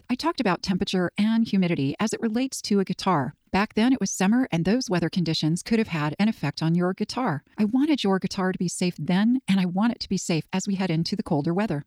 I talked about temperature and humidity as it relates to a guitar. Back then, it was summer, and those weather conditions could have had an effect on your guitar. I wanted your guitar to be safe then, and I want it to be safe as we head into the colder weather.